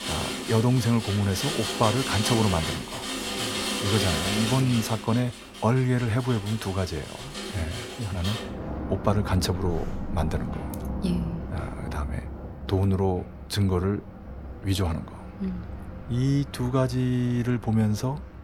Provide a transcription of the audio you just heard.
아, 여동생을 고문해서 오빠를 간첩으로 만드는 거. 음. 이거잖아요. 이번 음. 사건의 얼계를 해부해보면 두 가지예요. 예. 예. 하나는 오빠를 간첩으로 만드는 거. 예. 아, 그 다음에 돈으로 증거를 위조하는 거. 음. 이두 가지를 보면서